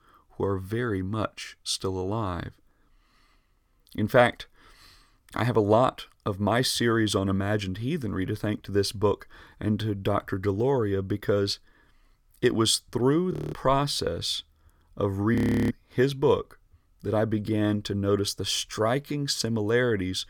who are very much still alive. In fact, I have a lot of my series on imagined heathenry to thank to this book and to Dr. Deloria because it was through process of reading his book that i began to notice the striking similarities